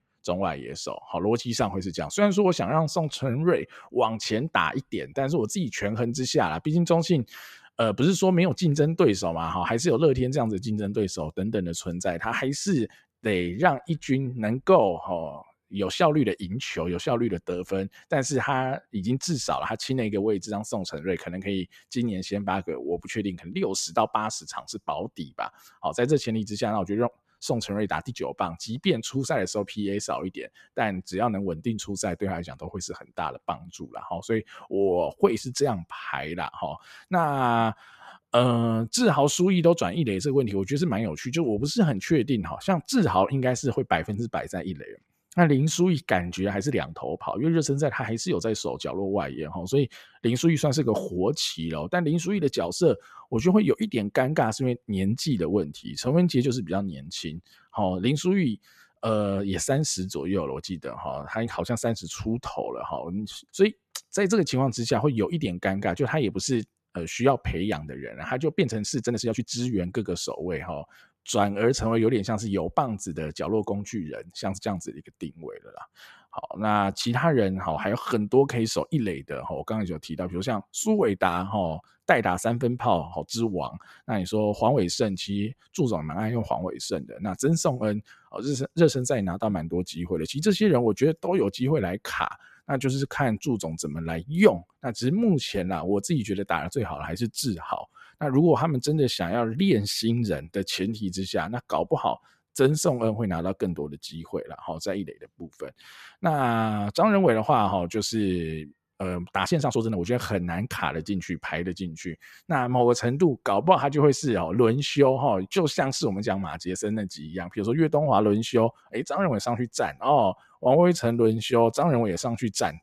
中外野手，好逻辑上会是这样。虽然说我想让宋成瑞往前打一点，但是我自己权衡之下啦，毕竟中信。呃，不是说没有竞争对手嘛？哈，还是有乐天这样子竞争对手等等的存在，他还是得让一军能够哈、哦、有效率的赢球，有效率的得分。但是他已经至少了，他清了一个位置，让宋成瑞可能可以今年先八个，我不确定，可能六十到八十场是保底吧。好、哦，在这前提之下，那我觉得让宋成瑞打第九棒，即便出赛的时候 PA 少一点，但只要能稳定出赛，对他来讲都会是很大的帮助了。哈、哦，所以我会是这样排啦。哈、哦，那。嗯、呃，自豪、苏毅都转一雷，这个问题，我觉得是蛮有趣。就我不是很确定，好像自豪应该是会百分之百在一雷。那林书义感觉还是两头跑，因为热身赛他还是有在守角落外延。哈，所以林书义算是个活棋喽。但林书义的角色，我就会有一点尴尬，是因为年纪的问题。陈文杰就是比较年轻，好，林书义呃也三十左右了，我记得哈，他好像三十出头了哈。所以在这个情况之下，会有一点尴尬，就他也不是。呃，需要培养的人，他就变成是真的是要去支援各个守卫哈、哦，转而成为有点像是有棒子的角落工具人，像是这样子的一个定位了啦。好，那其他人好、哦，还有很多可以守一垒的、哦、我刚刚有提到，比如像苏伟达代、哦、打三分炮、哦、之王。那你说黄伟盛，其实助长蛮爱用黄伟盛的。那曾颂恩哦，热身热身赛拿到蛮多机会的。其实这些人，我觉得都有机会来卡。那就是看祝总怎么来用。那只是目前啦，我自己觉得打得最好的还是治豪。那如果他们真的想要练新人的前提之下，那搞不好曾颂恩会拿到更多的机会了。好，在一类的部分，那张仁伟的话，就是。呃，打线上说真的，我觉得很难卡得进去，排得进去。那某个程度搞不好他就会是哦轮休哈，就像是我们讲马杰森那集一样。譬如说岳东华轮休，哎、欸，张仁伟上去站哦，王威成轮休，张仁伟也上去站